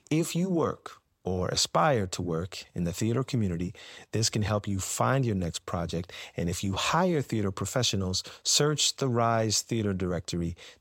If you work or aspire to work in the theater community, this can help you find your next project. And if you hire theater professionals, search the Rise Theater directory